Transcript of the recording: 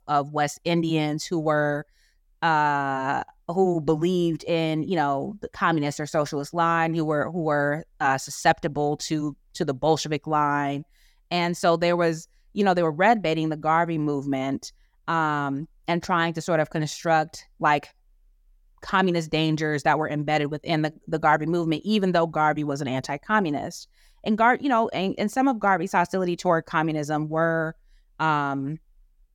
of West Indians who were uh, who believed in you know the communist or socialist line. Who were who were uh, susceptible to to the Bolshevik line. And so there was you know they were red baiting the Garvey movement um, and trying to sort of construct like communist dangers that were embedded within the, the Garvey movement, even though Garvey was an anti-communist. And, Gar, you know, and, and some of Garvey's hostility toward communism were, um,